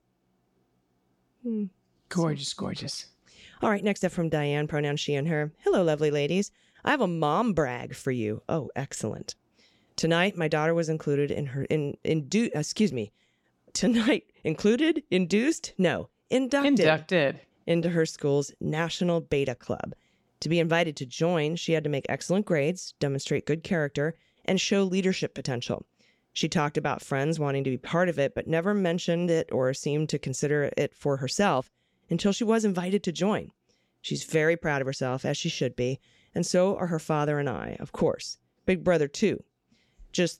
Hmm. Gorgeous, gorgeous. All right, next up from Diane, pronoun she and her. Hello, lovely ladies. I have a mom brag for you. Oh, excellent. Tonight my daughter was included in her in, in excuse me. Tonight, included, induced, no, inducted, inducted. into her school's national beta club to be invited to join she had to make excellent grades demonstrate good character and show leadership potential she talked about friends wanting to be part of it but never mentioned it or seemed to consider it for herself until she was invited to join she's very proud of herself as she should be and so are her father and i of course big brother too just